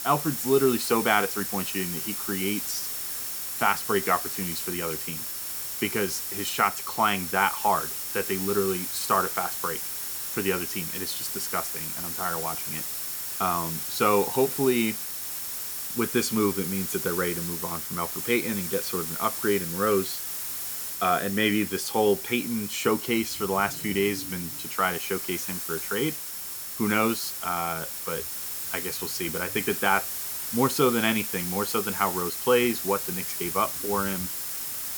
Alfred's literally so bad at three point shooting that he creates fast break opportunities for the other team because his shots clang that hard that they literally start a fast break for the other team. It is just disgusting, and I'm tired of watching it. Um, so, hopefully, with this move, it means that they're ready to move on from Alfred Payton and get sort of an upgrade in Rose. Uh, and maybe this whole Payton showcase for the last few days has been to try to showcase him for a trade. Who knows? Uh, but. I guess we'll see, but I think that that more so than anything, more so than how Rose plays, what the Knicks gave up for him,